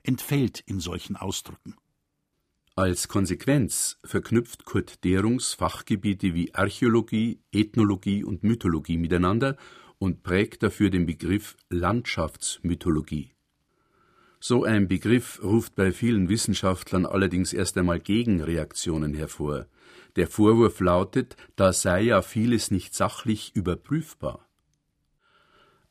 entfällt in solchen Ausdrücken. Als Konsequenz verknüpft Kurt Derungs Fachgebiete wie Archäologie, Ethnologie und Mythologie miteinander und prägt dafür den Begriff Landschaftsmythologie. So ein Begriff ruft bei vielen Wissenschaftlern allerdings erst einmal Gegenreaktionen hervor. Der Vorwurf lautet, da sei ja vieles nicht sachlich überprüfbar.